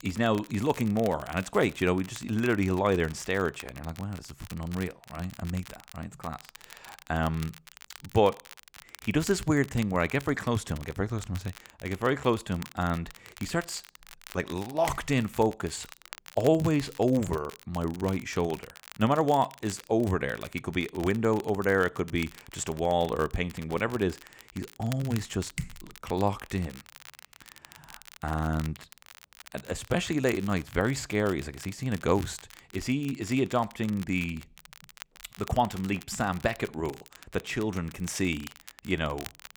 He's now he's looking more and it's great, you know. We just literally he'll lie there and stare at you, and you're like, "Wow, this is fucking unreal, right?" I made that, right? It's class. Um, but he does this weird thing where I get very close to him, I get very close to him, I say, I get very close to him, and he starts like locked in focus, always over my right shoulder, no matter what is over there. Like he could be a window over there, it could be just a wall or a painting, whatever it is, he's always just locked in. And especially late at night it's very scary is like is he seeing a ghost. Is he is he adopting the the quantum leap Sam Beckett rule that children can see, you know,